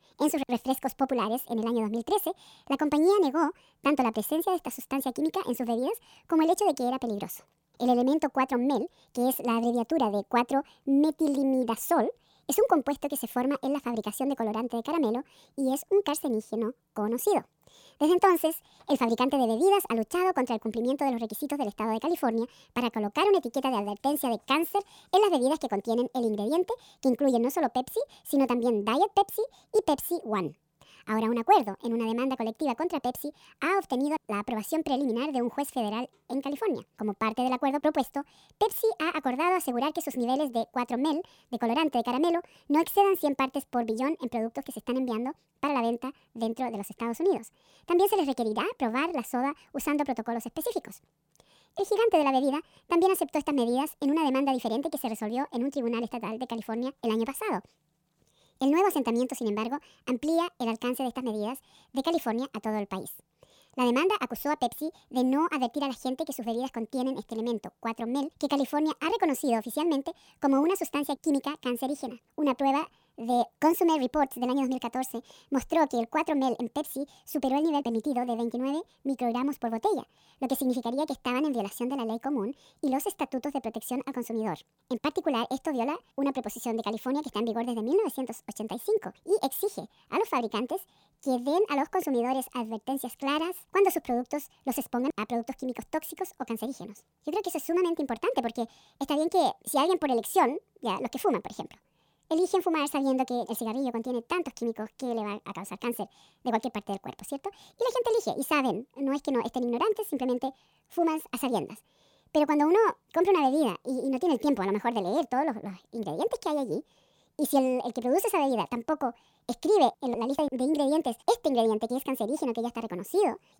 en sus refrescos populares en el año 2013, la compañía negó tanto la presencia de esta sustancia química en sus bebidas como el hecho de que era peligroso. El elemento 4-mel, que es la abreviatura de 4-metilimidazol, es un compuesto que se forma en la fabricación de colorante de caramelo y es un carcinígeno conocido. Desde entonces, el fabricante de bebidas ha luchado contra el cumplimiento de los requisitos del Estado de California para colocar una etiqueta de advertencia de cáncer en las bebidas que contienen el ingrediente, que incluye no solo Pepsi, sino también Diet Pepsi y Pepsi One. Ahora un acuerdo en una demanda colectiva contra Pepsi ha obtenido la aprobación preliminar de un juez federal en California. Como parte del acuerdo propuesto, Pepsi ha acordado asegurar que sus niveles de 4 ml de colorante de caramelo no excedan 100 partes por billón en productos que se están enviando para la venta dentro de los Estados Unidos. También se les requerirá probar la soda usando protocolos específicos. El gigante de la bebida también aceptó estas medidas en una demanda diferente que se resolvió en un tribunal estatal de California el año pasado. El nuevo asentamiento, sin embargo, amplía el alcance de estas medidas de California a todo el país. La demanda acusó a Pepsi de no advertir a la gente que sus bebidas contienen este elemento 4 ml que California ha reconocido oficialmente como una sustancia química cancerígena. Una prueba de Consumer Reports del año 2014 mostró que el 4 ml en Pepsi superó el nivel permitido de 29 microgramos por botella, lo que significaría que estaban en violación de la ley común. Y los estatutos de protección al consumidor. En particular, esto viola una preposición de California que está en vigor desde 1985 y exige a los fabricantes que den a los consumidores advertencias claras cuando sus productos los expongan a productos químicos tóxicos o cancerígenos. Yo creo que eso es sumamente importante porque está bien que, si alguien por elección, ya los que fuman, por ejemplo, eligen fumar sabiendo que el cigarrillo contiene tantos químicos que le va a causar cáncer de cualquier parte del cuerpo cierto y la gente elige y saben no es que no estén ignorantes simplemente fuman a sabiendas pero cuando uno compra una bebida y, y no tiene el tiempo a lo mejor de leer todos los, los ingredientes que hay allí y si el, el que produce esa bebida tampoco escribe en la lista de ingredientes este ingrediente que es cancerígeno, que ya está reconocido,